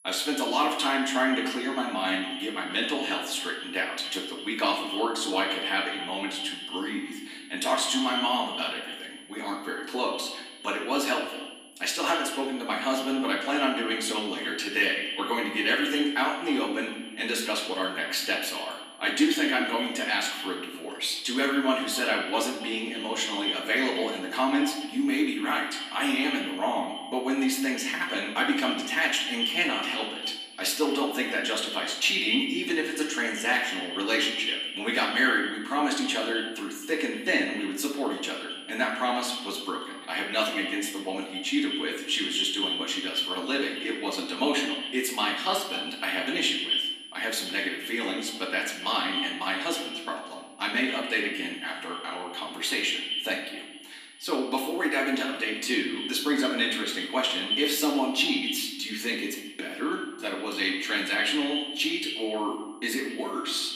I've spent a lot of time trying to clear my mind, get my mental health straightened out. I took the week off of work so I could have a moment to breathe, and talked to my mom about everything. We aren't very close, but it was helpful. I still haven't spoken to my husband, but I plan on doing so later today. We're going to get everything out in the open and discuss what our next steps are. I do think I'm going to ask for a divorce. To everyone who said I wasn't being emotionally available in the comments, you may be right. I am in the wrong. But when these things happen, I become detached and cannot help it. I still don't think that justifies cheating, even if it's a transactional relationship. When we got married, we promised each other through thick and thin we would support each other. And that promise was broken. I have nothing against the woman he cheated with. She was just doing what she does for a living. It wasn't emotional. It's my husband I have an issue with. I have some negative feelings, but that's mine and my husband's problem. I may update again after our conversation. Thank you. So, before we dive into update two, this brings up an interesting question. If someone cheats, do you think it's better that it was a transactional cheat, or is it worse,